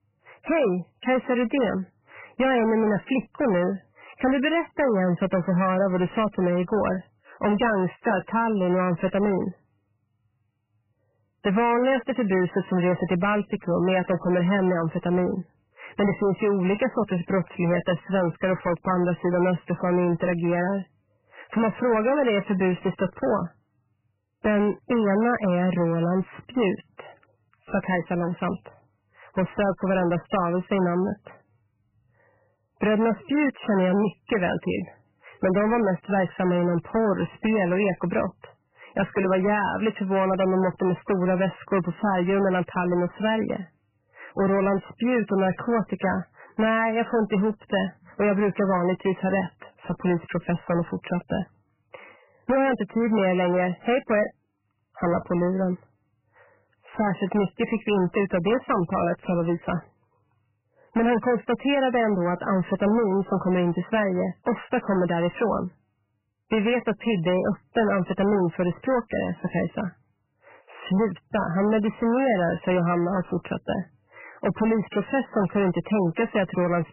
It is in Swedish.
”Hej, Kajsa Rydén. Jag är med mina flickor nu. Kan du berätta igen så att de får höra vad du sa till mig igår? Om gangstrar, Tallinn och amfetamin.” Det vanligaste för buset som reser till Baltikum är att de kommer hem med amfetamin. Men det finns ju olika sorters brottslighet där svenskar och folk på andra sidan Östersjön interagerar. Får man fråga vad det är för bus ni stött på? Den ena är Rolands Spjut, sa Kajsa långsamt. Hon sög på varenda stavelse i namnet. Bröderna Spjut känner jag mycket väl till. Men de var mest verksamma inom porr, spel och ekobrott. Jag skulle vara jävligt förvånad om de åkte med stora väskor på färjor mellan Tallinn och Sverige. Och Rolands Spjut och narkotika. Nej, jag får inte ihop det. Och jag brukar vanligtvis ha rätt, sa polisprofessorn och fortsatte. Nu har jag inte tid med er längre. Hej på er. Han la på luren. Särskilt mycket fick vi inte ut av det samtalet, sa Lovisa. Men han konstaterade ändå att amfetamin som kommer in till Sverige ofta kommer därifrån. Vi vet att Pidde är öppen amfetaminförespråkare, sa Kajsa. Sluta, han medicinerar, sa Johanna och fortsatte. Och polisprofessorn kunde inte tänka sig att Rolands